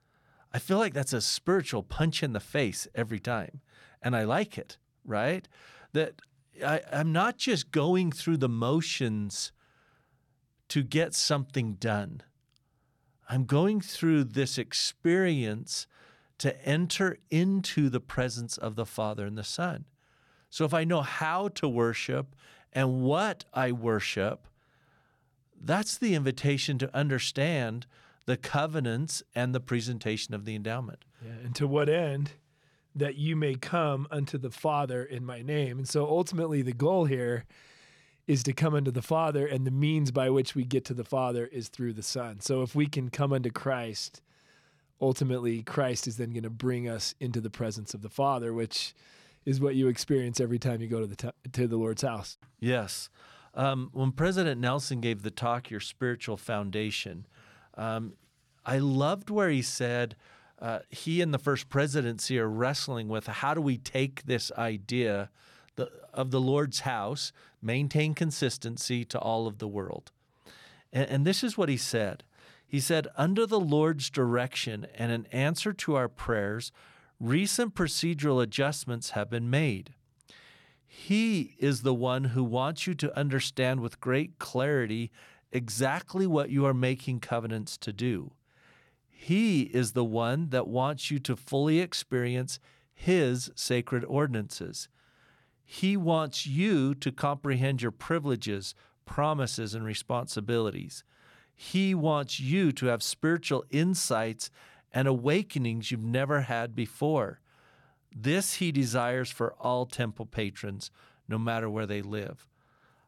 I feel like that's a spiritual punch in the face every time, and I like it, right? That I, I'm not just going through the motions. To get something done, I'm going through this experience to enter into the presence of the Father and the Son. So, if I know how to worship and what I worship, that's the invitation to understand the covenants and the presentation of the endowment. Yeah, and to what end that you may come unto the Father in my name. And so, ultimately, the goal here. Is to come unto the Father, and the means by which we get to the Father is through the Son. So, if we can come unto Christ, ultimately Christ is then going to bring us into the presence of the Father, which is what you experience every time you go to the t- to the Lord's house. Yes, um, when President Nelson gave the talk, Your Spiritual Foundation, um, I loved where he said uh, he and the first presidency are wrestling with how do we take this idea the, of the Lord's house. Maintain consistency to all of the world. And, and this is what he said. He said, Under the Lord's direction and in an answer to our prayers, recent procedural adjustments have been made. He is the one who wants you to understand with great clarity exactly what you are making covenants to do. He is the one that wants you to fully experience His sacred ordinances. He wants you to comprehend your privileges, promises, and responsibilities. He wants you to have spiritual insights and awakenings you've never had before. This he desires for all temple patrons, no matter where they live.